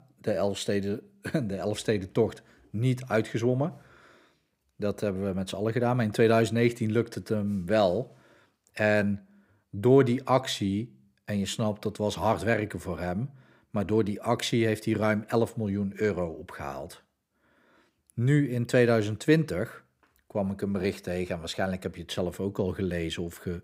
De Elfstedentocht, de Elfstedentocht niet uitgezwommen. Dat hebben we met z'n allen gedaan, maar in 2019 lukt het hem wel. En door die actie, en je snapt dat was hard werken voor hem, maar door die actie heeft hij ruim 11 miljoen euro opgehaald. Nu in 2020 kwam ik een bericht tegen, en waarschijnlijk heb je het zelf ook al gelezen of ge,